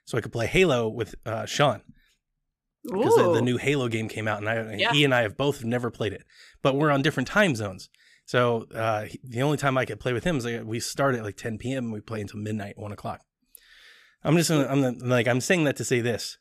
so i could play halo with uh, sean because the, the new Halo game came out and I, yeah. he and I have both never played it, but we're on different time zones. So, uh, he, the only time I could play with him is like, we start at like 10 PM and we play until midnight, one o'clock. I'm just I'm the, like, I'm saying that to say this